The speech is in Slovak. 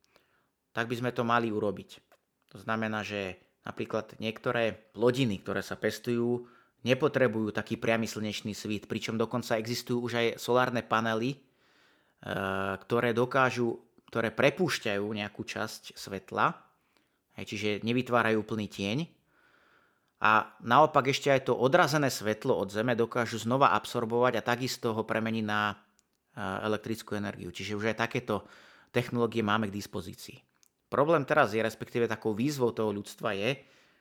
tak by sme to mali urobiť. To znamená, že napríklad niektoré plodiny, ktoré sa pestujú, nepotrebujú taký priamy slnečný svit, pričom dokonca existujú už aj solárne panely. ktoré dokážu, ktoré prepúšťajú nejakú časť svetla. Čiže nevytvárajú plný tieň a naopak ešte aj to odrazené svetlo od Zeme dokážu znova absorbovať a takisto ho premeniť na elektrickú energiu. Čiže už aj takéto technológie máme k dispozícii. Problém teraz je, respektíve takou výzvou toho ľudstva je